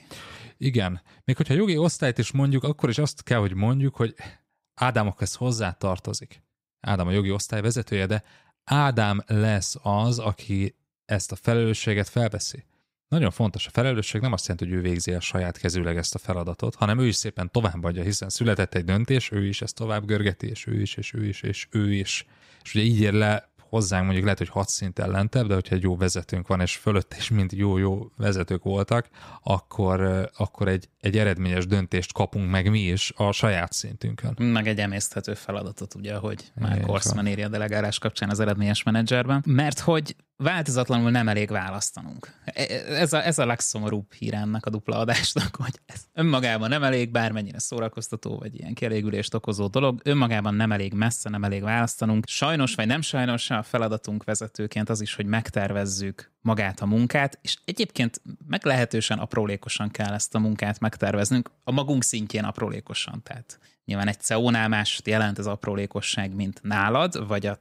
igen, még hogyha jogi osztályt is mondjuk, akkor is azt kell, hogy mondjuk, hogy Ádámok hozzá tartozik. Ádám a jogi osztály vezetője, de Ádám lesz az, aki ezt a felelősséget felveszi. Nagyon fontos a felelősség, nem azt jelenti, hogy ő végzi a saját kezűleg ezt a feladatot, hanem ő is szépen tovább vagyja, hiszen született egy döntés, ő is ezt tovább görgeti, és ő, is, és ő is, és ő is, és ő is. És ugye így ér le hozzánk, mondjuk lehet, hogy hat szint ellentebb, de hogyha egy jó vezetőnk van, és fölött is mint jó-jó vezetők voltak, akkor, akkor egy, egy, eredményes döntést kapunk meg mi is a saját szintünkön. Meg egy emészthető feladatot, ugye, hogy már Korszman írja a delegárás kapcsán az eredményes menedzserben. Mert hogy változatlanul nem elég választanunk. Ez a, ez a legszomorúbb hír ennek a dupla adásnak, hogy ez önmagában nem elég, bármennyire szórakoztató, vagy ilyen kielégülést okozó dolog, önmagában nem elég messze, nem elég választanunk. Sajnos vagy nem sajnos a feladatunk vezetőként az is, hogy megtervezzük magát a munkát, és egyébként meglehetősen aprólékosan kell ezt a munkát megterveznünk, a magunk szintjén aprólékosan, tehát nyilván egy ceónál jelent az aprólékosság, mint nálad, vagy a